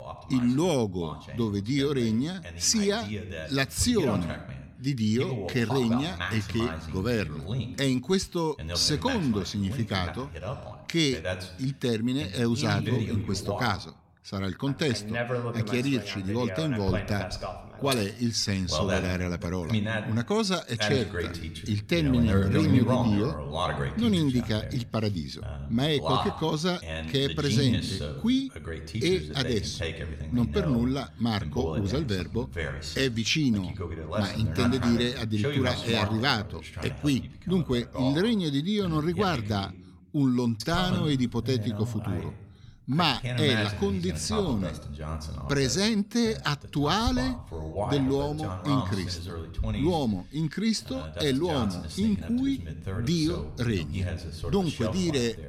il luogo dove Dio regna sia l'azione di Dio che regna e che governa. È in questo secondo significato che il termine è usato in questo caso. Sarà il contesto a chiarirci di volta in volta qual è il senso da dare alla parola. Una cosa è certa: il termine regno di Dio non indica il paradiso, ma è qualche cosa che è presente qui e adesso. Non per nulla Marco usa il verbo è vicino, ma intende dire addirittura è arrivato, è qui. Dunque il regno di Dio non riguarda un lontano ed ipotetico futuro, ma è la condizione presente, attuale dell'uomo in Cristo. L'uomo in Cristo è l'uomo in cui Dio regna. Dunque dire